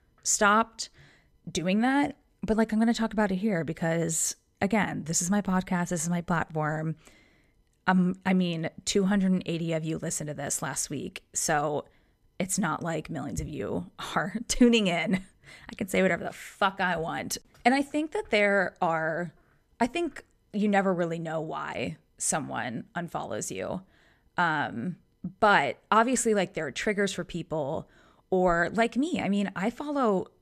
stopped doing that. But like I'm gonna talk about it here because again, this is my podcast. This is my platform. Um, I mean, 280 of you listened to this last week, so it's not like millions of you are tuning in. I can say whatever the fuck I want, and I think that there are. I think you never really know why someone unfollows you. Um, but obviously, like there are triggers for people, or like me. I mean, I follow